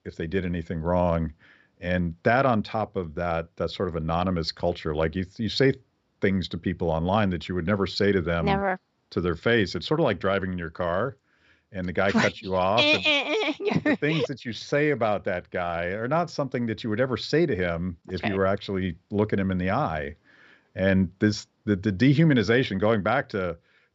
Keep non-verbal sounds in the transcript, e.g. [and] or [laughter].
if they did anything wrong. And that on top of that, that sort of anonymous culture, like you you say things to people online that you would never say to them never. to their face. It's sort of like driving in your car, and the guy cuts you off. [laughs] [and] [laughs] things that you say about that guy are not something that you would ever say to him That's if right. you were actually looking him in the eye. And this, the, the dehumanization, going back to,